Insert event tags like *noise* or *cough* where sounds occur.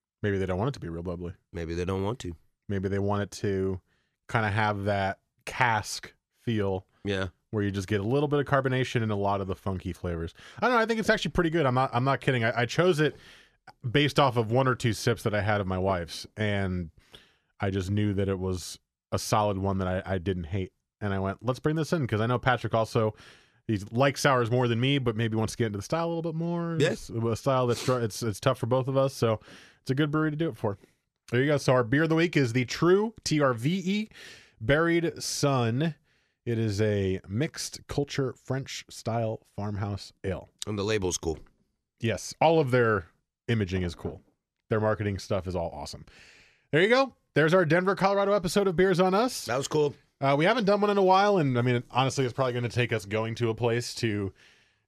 Maybe they don't want it to be real bubbly. Maybe they don't want to. Maybe they want it to kind of have that cask. Feel yeah, where you just get a little bit of carbonation and a lot of the funky flavors. I don't know. I think it's actually pretty good. I'm not. I'm not kidding. I, I chose it based off of one or two sips that I had of my wife's, and I just knew that it was a solid one that I, I didn't hate. And I went, let's bring this in because I know Patrick also he likes sours more than me, but maybe wants to get into the style a little bit more. Yes, yeah. a style that's *laughs* it's it's tough for both of us. So it's a good brewery to do it for. There you go. So our beer of the week is the True T R V E Buried Sun. It is a mixed culture French style farmhouse ale. And the label's cool. Yes. All of their imaging is cool. Their marketing stuff is all awesome. There you go. There's our Denver, Colorado episode of Beers on Us. That was cool. Uh, we haven't done one in a while. And I mean, honestly, it's probably going to take us going to a place to